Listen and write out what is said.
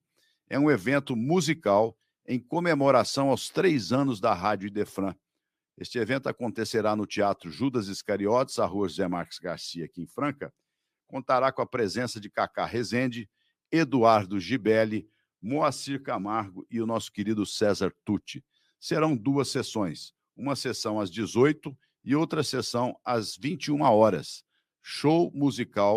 é um evento musical em comemoração aos três anos da rádio idefran este evento acontecerá no teatro judas iscariotes a rua José marques garcia aqui em franca contará com a presença de cacá rezende eduardo Gibelli. Moacir Camargo e o nosso querido César Tuti serão duas sessões, uma sessão às 18 e outra sessão às 21 horas. Show musical